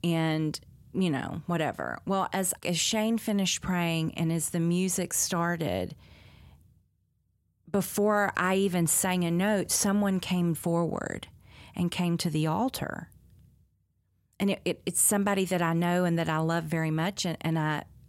And, you know, whatever. Well, as, as Shane finished praying and as the music started, before I even sang a note, someone came forward and came to the altar. And it, it, it's somebody that I know and that I love very much, and, and I,